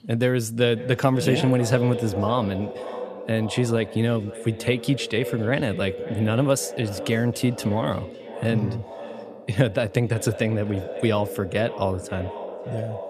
And there was the, the conversation yeah. when he's having with his mom and, and she's like, you know, if we take each day for granted. Like none of us is guaranteed tomorrow. And mm-hmm. you know, I think that's a thing that we, we all forget all the time. Yeah.